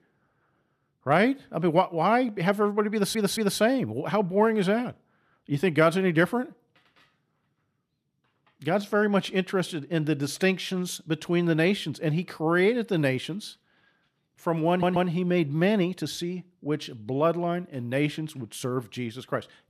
right? I mean, why have everybody be the same? How boring is that? You think God's any different?" God's very much interested in the distinctions between the nations, and He created the nations from one He made many to see which bloodline and nations would serve Jesus Christ.